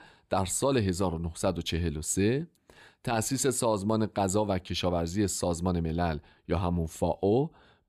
در سال 1943 تأسیس سازمان غذا و کشاورزی سازمان ملل یا همون فاو فا